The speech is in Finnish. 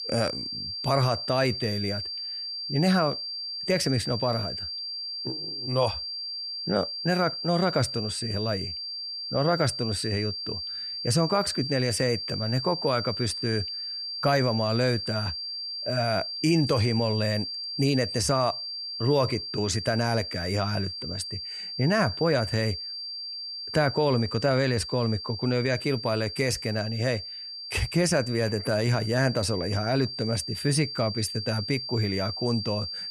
parhaat taiteilijat. Niin nehän, on, tiedätkö sä, miksi ne on parhaita? No. no ne, ra- ne on rakastunut siihen lajiin. Ne on rakastunut siihen juttuun. Ja se on 24-7. Ne koko aika pystyy kaivamaan, löytää ää, intohimolleen niin, että ne saa ruokittuu sitä nälkää ihan älyttömästi. Ja nämä pojat, hei, tämä kolmikko, tämä veljeskolmikko, kun ne vielä kilpailee keskenään, niin hei, kesät vietetään ihan jääntasolla ihan älyttömästi. Fysiikkaa pistetään pikkuhiljaa kuntoon